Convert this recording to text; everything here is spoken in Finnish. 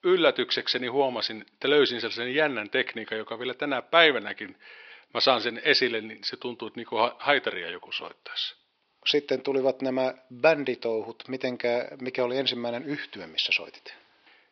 Yllätyksekseni huomasin, että löysin sellaisen jännän tekniikan, joka vielä tänä päivänäkin, mä saan sen esille, niin se tuntuu, että niinku haitaria joku soittaisi. Sitten tulivat nämä banditouhut, Mitenkä, mikä oli ensimmäinen yhtyö, missä soitit?